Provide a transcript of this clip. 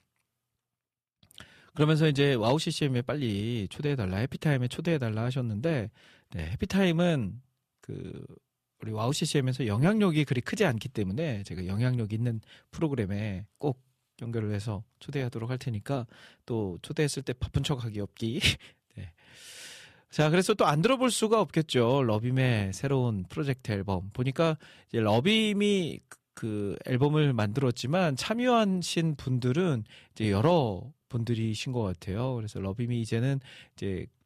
그러면서 이제 와우 ccm에 빨리 초대해달라, 해피타임에 초대해달라 하셨는데, 네, 해피타임은 그, 우리 와우 ccm에서 영향력이 그리 크지 않기 때문에 제가 영향력 있는 프로그램에 꼭 연결을 해서 초대하도록 할 테니까 또 초대했을 때 바쁜 척 하기 없기. 네. 자, 그래서 또안 들어볼 수가 없겠죠. 러빔의 새로운 프로젝트 앨범. 보니까 이제 러빔이 그 앨범을 만들었지만 참여하신 분들은 이제 여러 분들이신 것 같아요. 그래서 러비미 이제는 이제